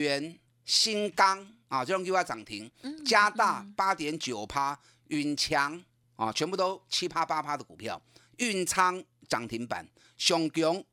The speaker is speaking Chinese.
、新钢。啊，就用 QY 涨停，加大八点九趴，永强啊，全部都七趴八趴的股票，运仓涨停板，雄强